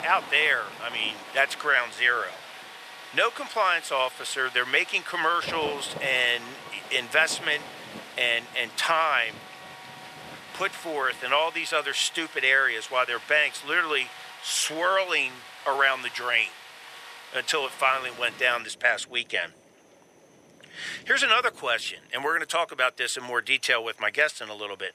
out there I mean that's ground zero. no compliance officer they're making commercials and investment and and time put forth in all these other stupid areas while their banks literally swirling. Around the drain until it finally went down this past weekend. Here's another question, and we're going to talk about this in more detail with my guests in a little bit.